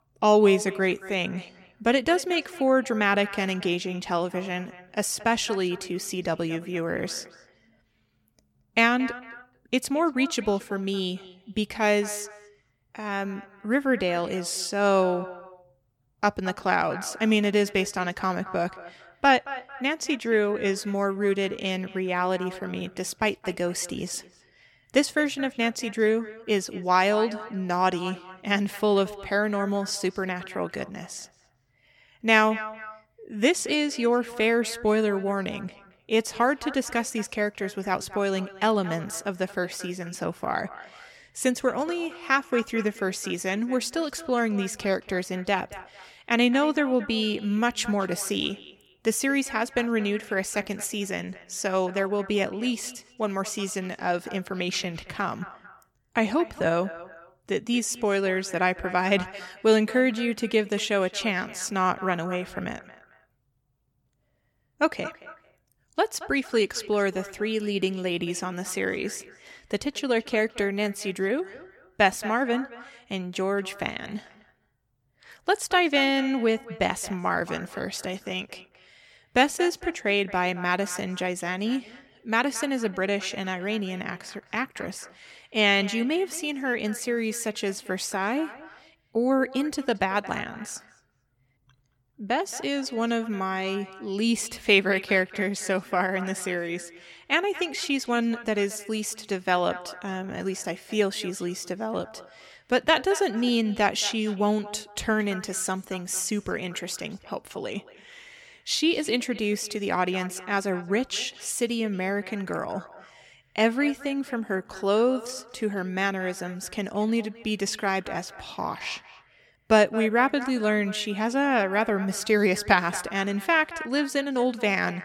always a great thing but it does make for dramatic and engaging television, especially to CW viewers. And it's more reachable for me because um, Riverdale is so up in the clouds. I mean, it is based on a comic book, but Nancy Drew is more rooted in reality for me, despite the ghosties. This version of Nancy Drew is wild, naughty, and full of paranormal supernatural goodness. Now, this is your fair spoiler warning. It's hard to discuss these characters without spoiling elements of the first season so far. Since we're only halfway through the first season, we're still exploring these characters in depth, and I know there will be much more to see. The series has been renewed for a second season, so there will be at least one more season of information to come. I hope, though, that these spoilers that i provide will encourage you to give the show a chance not run away from it. Okay. Let's briefly explore the three leading ladies on the series. The titular character Nancy Drew, Bess Marvin, and George Fan. Let's dive in with Bess Marvin first, i think. Bess is portrayed by Madison Gizani. Madison is a British and Iranian act- actress, and you may have seen her in series such as Versailles or Into the Badlands. Bess is one of my least favorite characters so far in the series, and I think she's one that is least developed. Um, at least I feel she's least developed. But that doesn't mean that she won't turn into something super interesting, hopefully. She is introduced to the audience as a rich city American girl. Everything from her clothes to her mannerisms can only be described as posh. But we rapidly learn she has a rather mysterious past and, in fact, lives in an old van